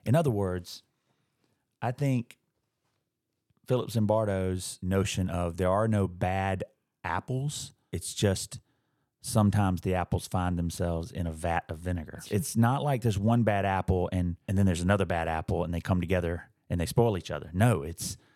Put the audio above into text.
In other words, I think Philip Zimbardo's notion of there are no bad apples. It's just sometimes the apples find themselves in a vat of vinegar. Right. It's not like there's one bad apple and and then there's another bad apple and they come together and they spoil each other. No, it's.